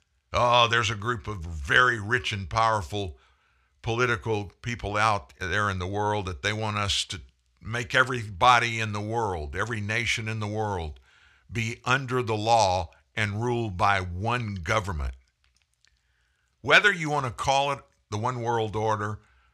Oh, there's a group of very rich and powerful political people out there in the world that they want us to make everybody in the world, every nation in the world, be under the law and ruled by one government whether you want to call it the one world order